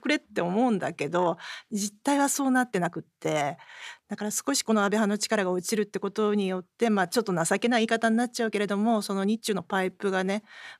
くれって思うんだけど実態はそうなってなくってだから少しこの安倍派の力が落ちるってことによってまあちょっと情けない言い方になっちゃうけれどもその日中のパイプがね